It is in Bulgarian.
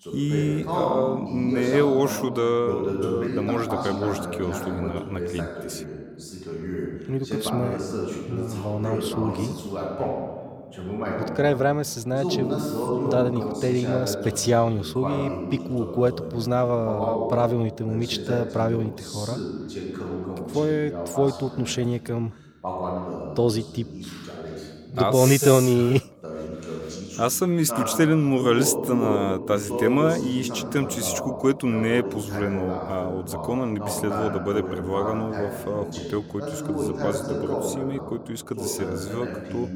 и а, не е лошо да може да, да, да предложи такива услуги на, на клиентите си. И докато сме. На вълна услуги. От край време, се знае, че в дадени хотели има специални услуги. пикло, което познава правилните момичета, правилните хора. Какво е твоето отношение към този тип допълнителни? Аз... Аз съм изключителен моралист на тази тема и считам, че всичко, което не е позволено а, от закона, не би следвало да бъде предлагано в а, хотел, който иска да запази доброто си име и който иска да се развива като